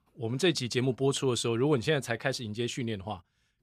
，我们这集节目播出的时候，如果你现在才开始迎接训练的话